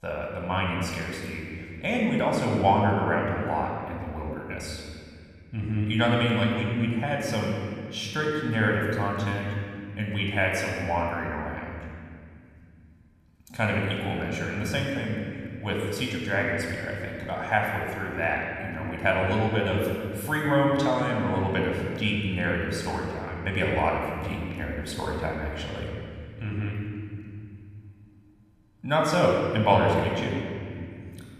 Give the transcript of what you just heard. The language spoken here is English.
the, the mining scarcity, and we'd also wandered around a lot in the wilderness. Mm-hmm. You know what I mean? Like we we'd had some strict narrative content, and we'd had some wandering around, kind of an equal measure, and the same thing with siege of dragonspear i think about halfway through that you know we'd had a little bit of free roam time and a little bit of deep narrative story time maybe a lot of deep narrative story time actually mm-hmm not so in Baldur's gate 2.